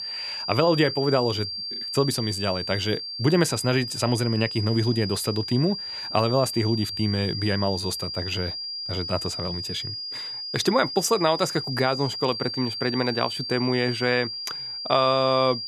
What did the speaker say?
A veľa ľudí aj povedalo, že chcel by som ísť ďalej. Takže budeme sa snažiť samozrejme nejakých nových ľudí aj dostať do týmu, ale veľa z tých ľudí v týme by aj malo zostať. Takže, takže na to sa veľmi teším. Ešte moja posledná otázka ku Gázu škole, predtým než prejdeme na ďalšiu tému, je, že... Uh,